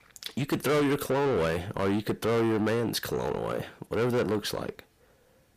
you could throw your cologne away, or you could throw your man's cologne away, whatever that looks like